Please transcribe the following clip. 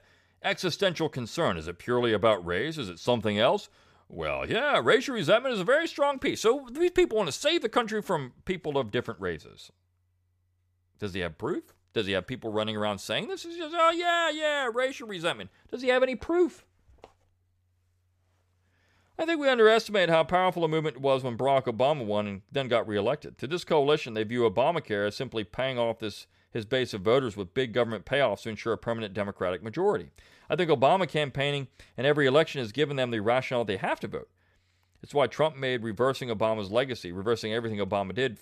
existential concern? is it purely about race? is it something else? well, yeah, racial resentment is a very strong piece. so these people want to save the country from people of different races. does he have proof? Does he have people running around saying this is just, oh yeah, yeah, racial resentment? Does he have any proof? I think we underestimate how powerful a movement was when Barack Obama won and then got reelected. To this coalition, they view Obamacare as simply paying off this his base of voters with big government payoffs to ensure a permanent democratic majority. I think Obama campaigning in every election has given them the rationale they have to vote. It's why Trump made reversing Obama's legacy, reversing everything Obama did